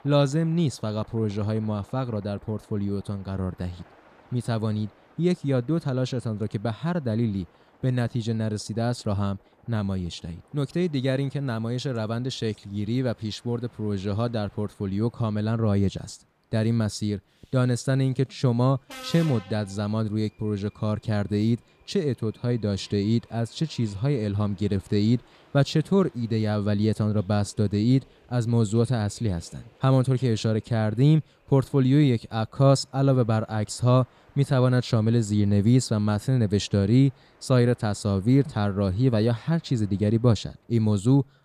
لازم نیست فقط پروژه های موفق را در پورتفولیوتان قرار دهید. می توانید یک یا دو تلاشتان را که به هر دلیلی به نتیجه نرسیده است را هم نمایش دهید. نکته دیگر این که نمایش روند شکلگیری و پیشبرد پروژه ها در پورتفولیو کاملا رایج است. در این مسیر دانستن اینکه شما چه مدت زمان روی یک پروژه کار کرده اید چه اتودهایی داشته اید از چه چیزهایی الهام گرفته اید و چطور ایده اولیتان را بست داده اید از موضوعات اصلی هستند همانطور که اشاره کردیم پورتفولیو یک عکاس علاوه بر اکسها ها می تواند شامل زیرنویس و متن نوشتاری، سایر تصاویر، طراحی و یا هر چیز دیگری باشد. این موضوع